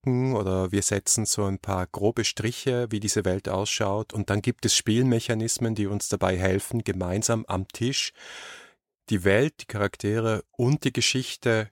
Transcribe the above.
oder wir setzen so ein paar grobe Striche, wie diese Welt ausschaut. Und dann gibt es Spielmechanismen, die uns dabei helfen, gemeinsam am Tisch die Welt, die Charaktere und die Geschichte